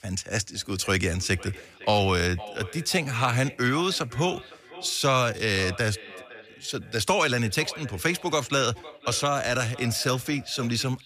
fantastisk udtryk i ansigtet. Og, øh, og de ting har han øvet sig på, så øh, der så der står et eller andet i teksten på Facebook opslaget og så er der en selfie som ligesom